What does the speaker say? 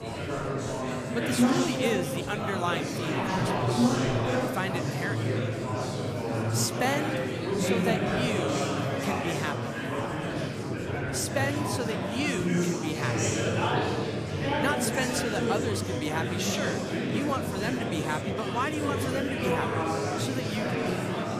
But this really is the underlying theme of Christmas. We find it in Herod. Spend so that you can be happy. Spend so that you can be happy. Not spend so that others can be happy. Sure, you want for them to be happy, but why do you want for them to be happy? So that you can be happy.